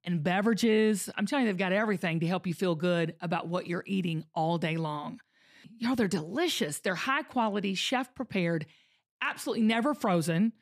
and beverages. I'm telling you, they've got everything to help you feel good about what you're eating all day long. Y'all, they're delicious. They're high quality, chef prepared, absolutely never frozen,